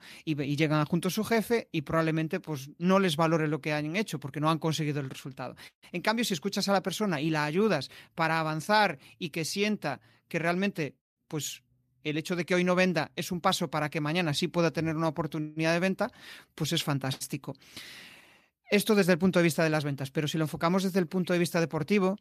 Y y llegan junto a su jefe y probablemente pues no les valore lo que han hecho porque no han conseguido el resultado. En cambio, si escuchas a la persona y la ayudas para avanzar y que sienta que realmente, pues, el hecho de que hoy no venda es un paso para que mañana sí pueda tener una oportunidad de venta, pues es fantástico. Esto desde el punto de vista de las ventas, pero si lo enfocamos desde el punto de vista deportivo,